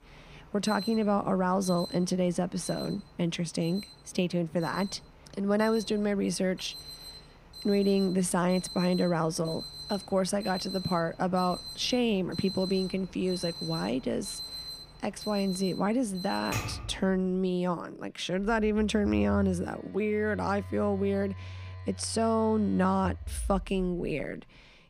we're talking about arousal in today's episode interesting stay tuned for that and when i was doing my research and reading the science behind arousal of course i got to the part about shame or people being confused like why does x y and z why does that turn me on like should that even turn me on is that weird i feel weird it's so not fucking weird